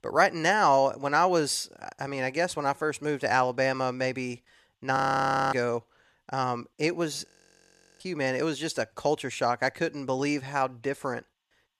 but right now when i was i mean i guess when i first moved to alabama maybe nine ago um, it was like you man it was just a culture shock i couldn't believe how different